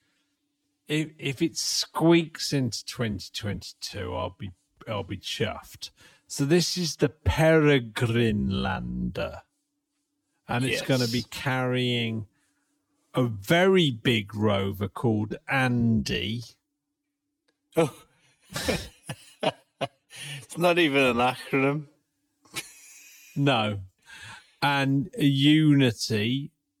if, if it squeaks into 2022, I'll be, I'll be chuffed. So this is the Peregrinlander, and it's yes. going to be carrying a very big rover called Andy. it's not even an acronym. No, and Unity,